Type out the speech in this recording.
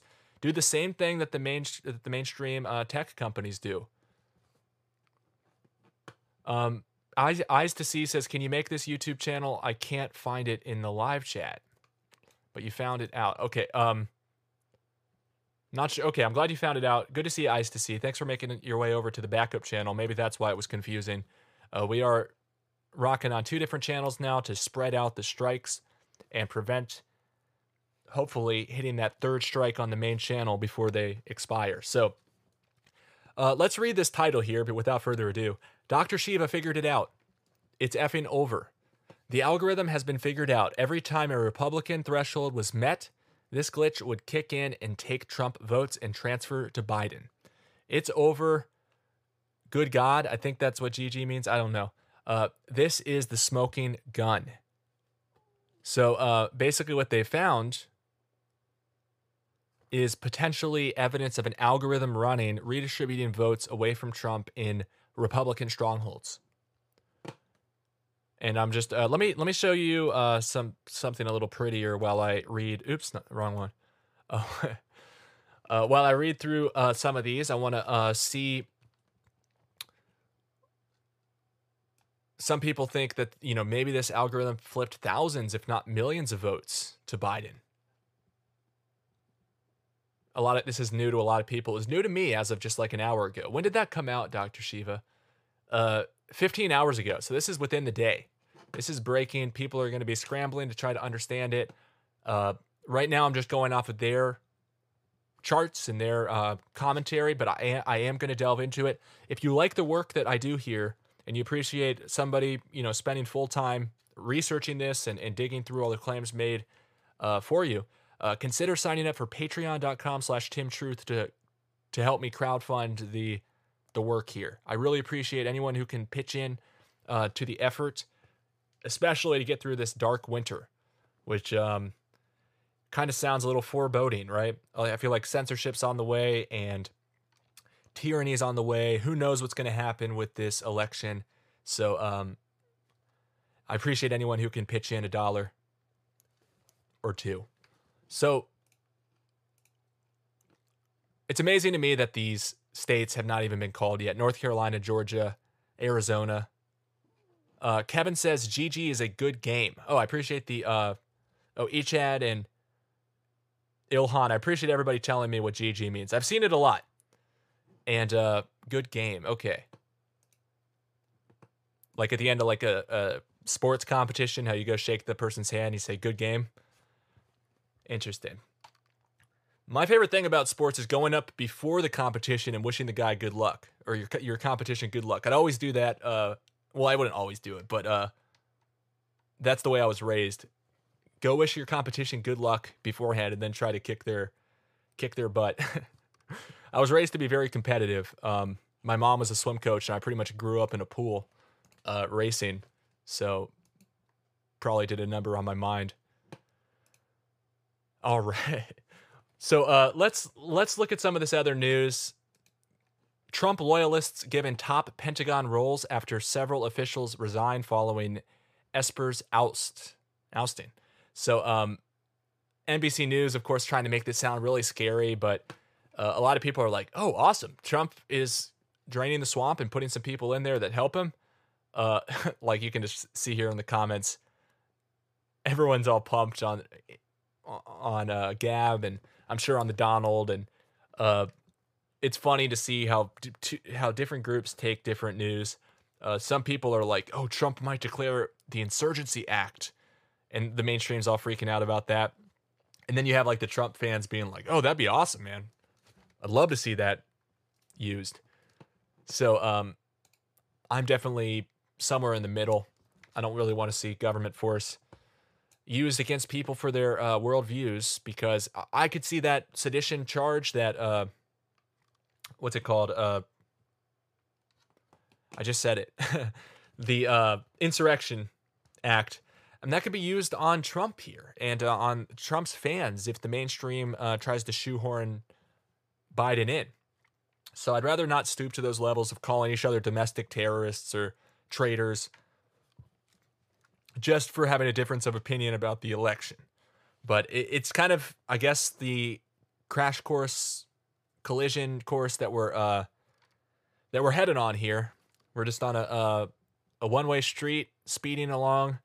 do the same thing that the, main, that the mainstream uh, tech companies do. Um, eyes to see says, can you make this YouTube channel? I can't find it in the live chat, but you found it out. Okay. Um. Not sure. Okay, I'm glad you found it out. Good to see you, eyes to see. Thanks for making your way over to the backup channel. Maybe that's why it was confusing. Uh, we are rocking on two different channels now to spread out the strikes and prevent, hopefully, hitting that third strike on the main channel before they expire. So, uh, let's read this title here. But without further ado. Dr. Shiva figured it out. It's effing over. The algorithm has been figured out. Every time a Republican threshold was met, this glitch would kick in and take Trump votes and transfer to Biden. It's over. Good God, I think that's what GG means. I don't know. Uh, this is the smoking gun. So uh, basically, what they found is potentially evidence of an algorithm running, redistributing votes away from Trump in republican strongholds and i'm just uh let me let me show you uh some something a little prettier while i read oops not, wrong one uh, uh, while i read through uh some of these i want to uh see some people think that you know maybe this algorithm flipped thousands if not millions of votes to biden a lot of this is new to a lot of people. It's new to me as of just like an hour ago. When did that come out, Dr. Shiva? Uh fifteen hours ago. So this is within the day. This is breaking. People are gonna be scrambling to try to understand it. Uh right now I'm just going off of their charts and their uh, commentary, but I am, I am gonna delve into it. If you like the work that I do here and you appreciate somebody, you know, spending full time researching this and, and digging through all the claims made uh for you. Uh, consider signing up for patreon.com slash tim truth to, to help me crowdfund the, the work here. I really appreciate anyone who can pitch in uh, to the effort, especially to get through this dark winter, which um, kind of sounds a little foreboding, right? I feel like censorship's on the way and tyranny's on the way. Who knows what's going to happen with this election? So um, I appreciate anyone who can pitch in a dollar or two. So, it's amazing to me that these states have not even been called yet. North Carolina, Georgia, Arizona. Uh, Kevin says, GG is a good game. Oh, I appreciate the, uh, oh, Echad and Ilhan. I appreciate everybody telling me what GG means. I've seen it a lot. And uh, good game, okay. Like at the end of like a, a sports competition, how you go shake the person's hand and you say good game. Interesting. My favorite thing about sports is going up before the competition and wishing the guy good luck, or your your competition good luck. I'd always do that. Uh, well, I wouldn't always do it, but uh, that's the way I was raised. Go wish your competition good luck beforehand, and then try to kick their kick their butt. I was raised to be very competitive. Um, my mom was a swim coach, and I pretty much grew up in a pool uh, racing. So probably did a number on my mind. All right, so uh, let's let's look at some of this other news. Trump loyalists given top Pentagon roles after several officials resigned following Esper's oust. Ousting. So um, NBC News, of course, trying to make this sound really scary, but uh, a lot of people are like, "Oh, awesome! Trump is draining the swamp and putting some people in there that help him." Uh, like you can just see here in the comments, everyone's all pumped on. It. On uh, Gab, and I'm sure on the Donald, and uh, it's funny to see how t- t- how different groups take different news. Uh, some people are like, "Oh, Trump might declare the Insurgency Act," and the mainstream's all freaking out about that. And then you have like the Trump fans being like, "Oh, that'd be awesome, man! I'd love to see that used." So, um, I'm definitely somewhere in the middle. I don't really want to see government force. Used against people for their uh, worldviews because I could see that sedition charge that, uh, what's it called? Uh, I just said it, the uh, Insurrection Act. And that could be used on Trump here and uh, on Trump's fans if the mainstream uh, tries to shoehorn Biden in. So I'd rather not stoop to those levels of calling each other domestic terrorists or traitors. Just for having a difference of opinion about the election, but it, it's kind of I guess the crash course, collision course that we're uh, that we're headed on here. We're just on a a, a one way street, speeding along.